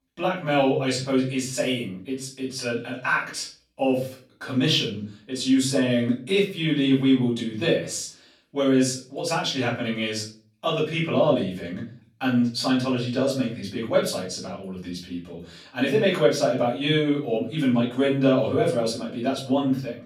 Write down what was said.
blackmail, I suppose, is saying it's it's an, an act of commission. It's you saying if you leave, we will do this. Whereas what's actually happening is other people are leaving and Scientology does make these big websites about all of these people and if they make a website about you or even Mike grinder or whoever else it might be that's one thing